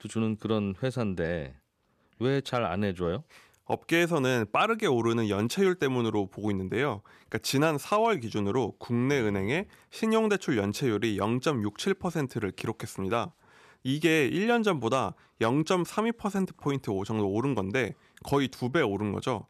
주는 그런 회사인데 왜잘안 해줘요? 업계에서는 빠르게 오르는 연체율 때문으로 보고 있는데요. 그러니까 지난 4월 기준으로 국내 은행의 신용대출 연체율이 0.67%를 기록했습니다. 이게 1년 전보다 0.32% 포인트 정도 오른 건데 거의 두배 오른 거죠.